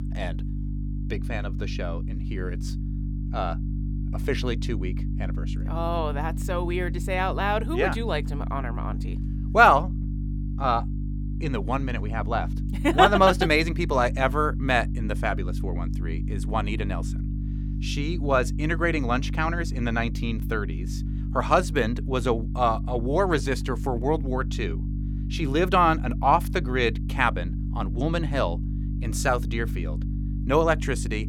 and big fan of the show. And here it's uh, officially two-week anniversary. Oh, that's so weird to say out loud. Who yeah. would you like to honor, Monty? Well, uh, in the one minute we have left, one of the most amazing people I ever met in the fabulous four one three is Juanita Nelson she was integrating lunch counters in the 1930s her husband was a, uh, a war resistor for world war ii she lived on an off-the-grid cabin on woolman hill in south deerfield no electricity